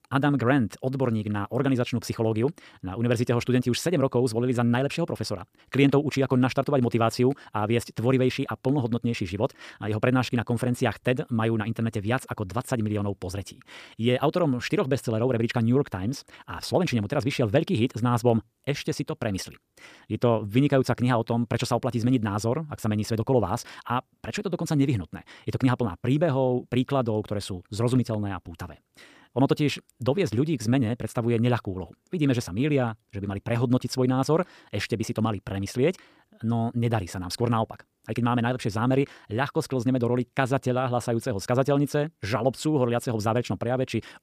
Adam Grant, odborník na organizačnú psychológiu. Na univerzite ho študenti už 7 rokov zvolili za najlepšieho profesora. Klientov učí, ako naštartovať motiváciu a viesť tvorivejší a plnohodnotnejší život. A jeho prednášky na konferenciách TED majú na internete viac ako 20 miliónov pozretí. Je autorom štyroch bestsellerov rebríčka New York Times a v Slovenčine mu teraz vyšiel veľký hit s názvom Ešte si to premyslí. Je to vynikajúca kniha o tom, prečo sa oplatí zmeniť názor, ak sa mení svet okolo vás a prečo je to dokonca nevyhnutné. Je to kniha plná príbehov, príkladov, ktoré sú zrozumiteľné a pútavé. Ono totiž, doviesť ľudí k zmene predstavuje neľahkú úlohu. Vidíme, že sa mília, že by mali prehodnotiť svoj názor, ešte by si to mali premyslieť, no nedarí sa nám skôr naopak. Aj keď máme najlepšie zámery, ľahko sklozneme do roli kazateľa hlasajúceho z kazateľnice, žalobcu horliaceho v záverečnom prejave či